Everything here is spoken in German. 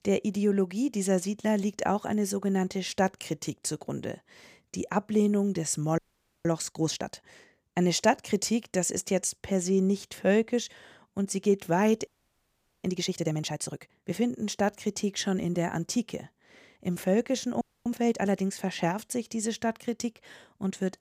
Der Ideologie dieser Siedler liegt auch eine sogenannte Stadtkritik zugrunde. Die Ablehnung des Molochs Großstadt. Eine Stadtkritik, das ist jetzt per se nicht völkisch und sie geht weit in die Geschichte der Menschheit zurück. Wir finden Stadtkritik schon in der Antike. Im völkischen Umfeld allerdings verschärft sich diese Stadtkritik und wird